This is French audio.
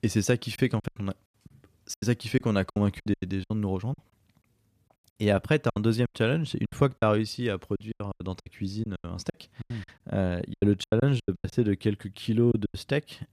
Et c'est ça qui fait, qu'en fait, on a... C'est ça qui fait qu'on a convaincu des, des gens de nous rejoindre. Et après, tu as un deuxième challenge c'est une fois que tu as réussi à produire dans ta cuisine un steak, il mmh. euh, y a le challenge de passer de quelques kilos de steak